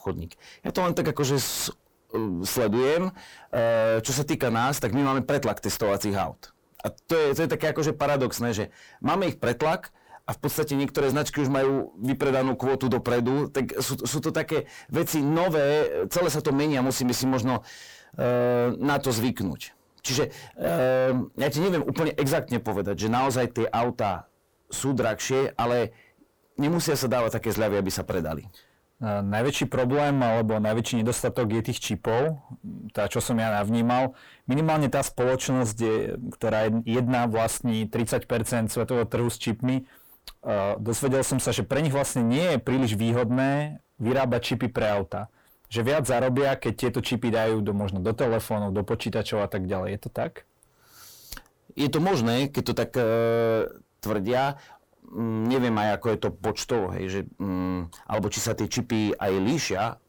Ja to len tak akože z, sledujem, čo sa týka nás, tak my máme pretlak testovacích aut. A to je, to je také akože paradoxné, že máme ich pretlak a v podstate niektoré značky už majú vypredanú kvotu dopredu, tak sú, sú to také veci nové, celé sa to menia, musíme si možno na to zvyknúť. Čiže ja ti neviem úplne exaktne povedať, že naozaj tie auta sú drahšie, ale nemusia sa dávať také zľavy, aby sa predali. Najväčší problém alebo najväčší nedostatok je tých čipov, tá, čo som ja navnímal. Minimálne tá spoločnosť, ktorá jedná vlastní 30 svetového trhu s čipmi, dozvedel som sa, že pre nich vlastne nie je príliš výhodné vyrábať čipy pre auta. Že viac zarobia, keď tieto čipy dajú do, možno do telefónov, do počítačov a tak ďalej. Je to tak? Je to možné, keď to tak uh, tvrdia neviem aj, ako je to počtovo, mm, alebo či sa tie čipy aj líšia,